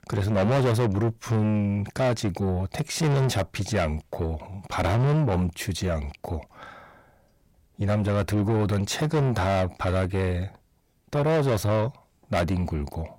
그래서 넘어져서 무릎은 까지고 택시는 잡히지 않고 바람은 멈추지 않고 이 남자가 들고 오던 책은 다 바닥에 떨어져서 나뒹굴고